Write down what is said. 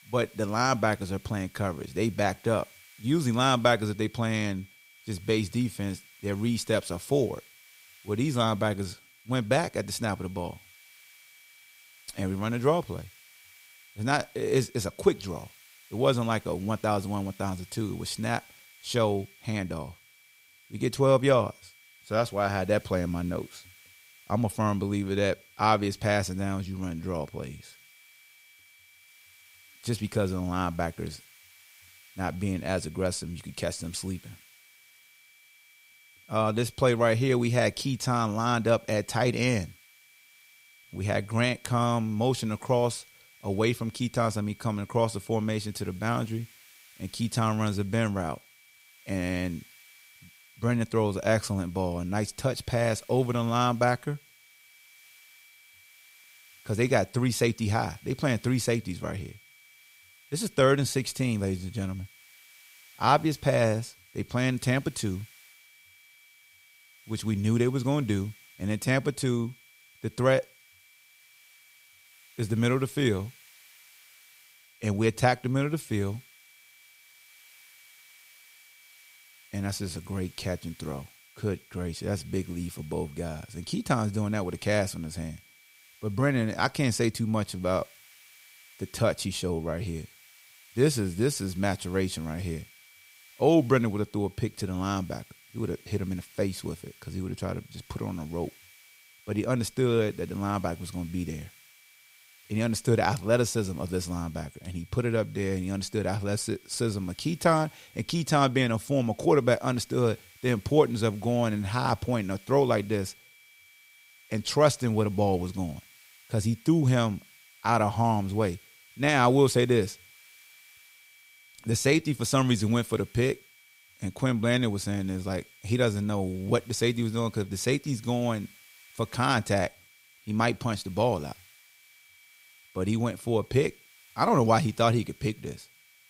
but the linebackers are playing coverage. They backed up. Usually linebackers if they playing just base defense, their read steps are forward. Where these linebackers went back at the snap of the ball, and we run a draw play. It's not. It's, it's a quick draw. It wasn't like a one thousand one, one thousand two. It was snap, show, handoff. We get 12 yards. So that's why I had that play in my notes. I'm a firm believer that obvious passing downs, you run draw plays. Just because of the linebackers not being as aggressive, you could catch them sleeping. Uh, this play right here, we had Keaton lined up at tight end. We had Grant come motion across away from Keaton. So I mean, coming across the formation to the boundary, and Keaton runs a bend route. And Brendan throws an excellent ball, a nice touch pass over the linebacker because they got three safety high. They playing three safeties right here. This is third and 16, ladies and gentlemen. Obvious pass. They playing Tampa 2, which we knew they was going to do. And in Tampa 2, the threat is the middle of the field. And we attack the middle of the field. And that's just a great catch and throw. Good gracious, that's a big lead for both guys. And Keaton's doing that with a cast on his hand. But Brendan, I can't say too much about the touch he showed right here. This is, this is maturation right here. Old Brendan would have threw a pick to the linebacker. He would have hit him in the face with it because he would have tried to just put it on a rope. But he understood that the linebacker was going to be there. And he understood the athleticism of this linebacker, and he put it up there. And he understood the athleticism of Keton. and Keton, being a former quarterback, understood the importance of going and high pointing a throw like this, and trusting where the ball was going, because he threw him out of harm's way. Now I will say this: the safety, for some reason, went for the pick, and Quinn Blaney was saying is like he doesn't know what the safety was doing, because if the safety's going for contact, he might punch the ball out. But he went for a pick. I don't know why he thought he could pick this